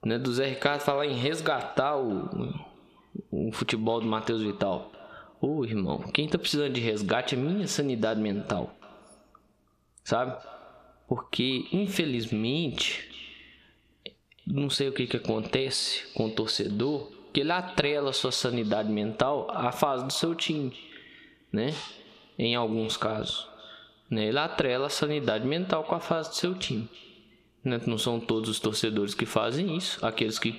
né, do Zé Ricardo falar em resgatar o, o futebol do Matheus Vital, ô oh, irmão. Quem tá precisando de resgate é a minha sanidade mental, sabe? Porque infelizmente não sei o que que acontece com o torcedor. Ele atrela a sua sanidade mental à fase do seu time. Né? Em alguns casos. Né? Ele atrela a sanidade mental com a fase do seu time. Né? Não são todos os torcedores que fazem isso. Aqueles que